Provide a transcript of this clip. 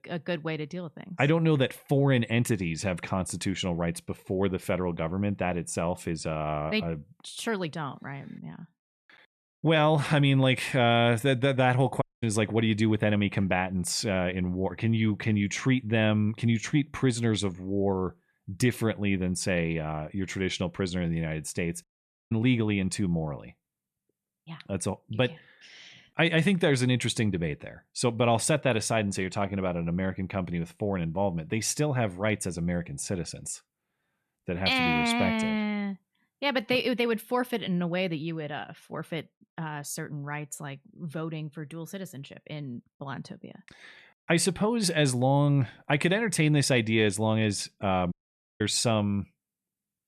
a good way to deal with things. I don't know that foreign entities have constitutional rights before the federal government. That itself is a. They a surely don't, right? Yeah. Well, I mean, like uh, th- th- that whole question is like, what do you do with enemy combatants uh, in war? Can you can you treat them? Can you treat prisoners of war differently than, say, uh, your traditional prisoner in the United States? One, legally and two, morally. Yeah, that's all. But yeah. I, I think there's an interesting debate there. So but I'll set that aside and say you're talking about an American company with foreign involvement. They still have rights as American citizens that have to be respected. And... Yeah, but they, they would forfeit in a way that you would uh, forfeit uh, certain rights, like voting for dual citizenship in Bellantopia. I suppose as long I could entertain this idea, as long as um, there's some